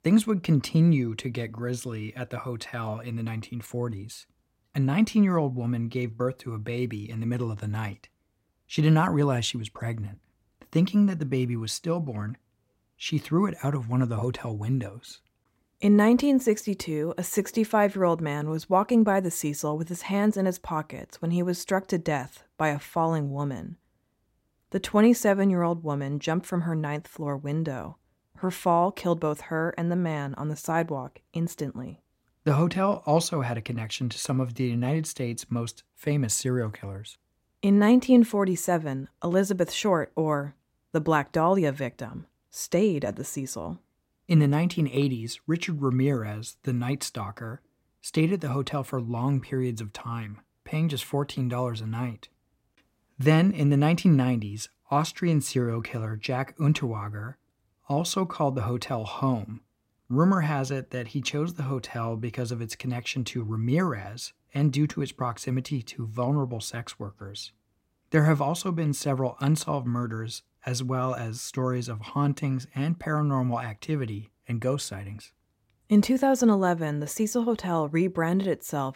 Things would continue to get grisly at the hotel in the 1940s. A 19 year old woman gave birth to a baby in the middle of the night. She did not realize she was pregnant. Thinking that the baby was stillborn, she threw it out of one of the hotel windows. In 1962, a 65 year old man was walking by the Cecil with his hands in his pockets when he was struck to death by a falling woman. The 27 year old woman jumped from her ninth floor window. Her fall killed both her and the man on the sidewalk instantly. The hotel also had a connection to some of the United States' most famous serial killers. In 1947, Elizabeth Short, or the Black Dahlia victim, stayed at the Cecil. In the 1980s, Richard Ramirez, the night stalker, stayed at the hotel for long periods of time, paying just $14 a night. Then, in the 1990s, Austrian serial killer Jack Unterwager, also called the hotel home. Rumor has it that he chose the hotel because of its connection to Ramirez and due to its proximity to vulnerable sex workers. There have also been several unsolved murders, as well as stories of hauntings and paranormal activity and ghost sightings. In 2011, the Cecil Hotel rebranded